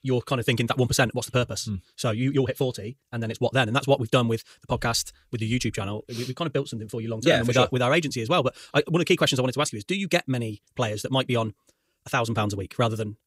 you're kind of thinking that one percent. What's the purpose? Mm. So you you'll hit forty, and then it's what then? And that's what we've done with the podcast, with the YouTube channel. We, we've kind of built something for you long term yeah, and with sure. our, with our agency as well. But I, one of the key questions I wanted to ask you is: Do you get many players that might be on? A thousand pounds a week rather than